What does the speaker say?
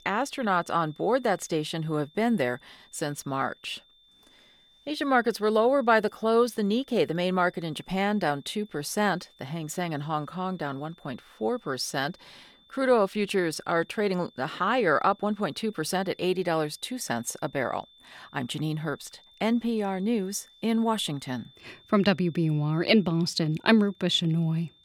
astronauts on board that station who have been there since March. Asian markets were lower by the close, the Nikkei, the main market in Japan, down 2%. The Hang Seng in Hong Kong down 1.4%. Crude oil futures are trading higher, up 1.2% at $80.02 a barrel. I'm Janine Herbst, NPR News in Washington. From WBUR in Boston, I'm Rupa anoy